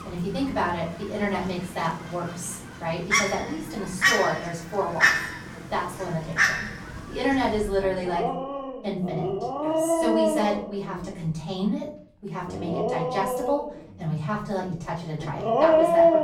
And if you think about it, the internet makes that worse right because at least in a store there's four walls that's limitation the internet is literally right. like infinite yes so we said we have to contain it we have to make it digestible and we have to let you touch it and try it that was that